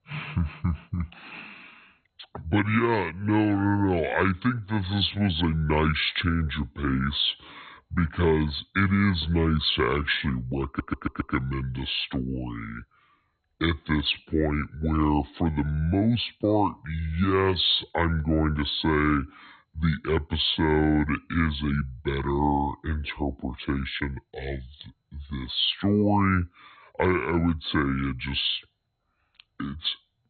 but yeah no no no i think that this was a nice change of pace because it is nice to actually recommend a story at this point, where for the most part, yes, I'm going to say the episode is a better interpretation of th- this story. I-, I would say it just it's